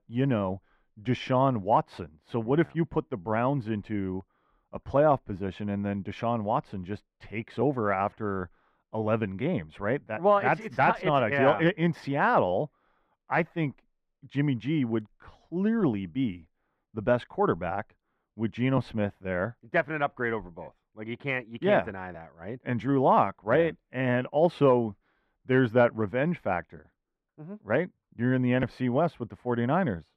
you know, Deshaun Watson. So what if you put the Browns into a playoff position and then Deshaun Watson just takes over after. 11 games, right? That, well, that's it's, it's that's not, not it's, ideal. Yeah. In, in Seattle, I think Jimmy G would clearly be the best quarterback with Geno Smith there. Definite upgrade over both. Like you can't you can't yeah. deny that, right? And Drew Locke, right? Yeah. And also there's that revenge factor. Mm-hmm. Right? You're in the NFC West with the 49ers.